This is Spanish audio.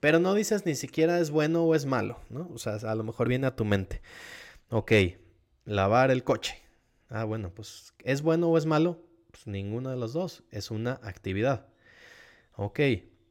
pero no dices ni siquiera es bueno o es malo, ¿no? O sea, a lo mejor viene a tu mente. Ok, lavar el coche. Ah, bueno, pues, ¿es bueno o es malo? Pues ninguno de los dos. Es una actividad. Ok.